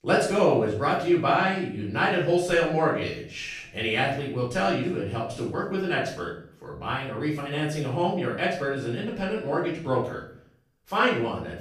Let's Go is brought to you by United Wholesale Mortgage. Any athlete will tell you it helps to work with an expert for buying or refinancing a home. Your expert is an independent mortgage broker. Find one at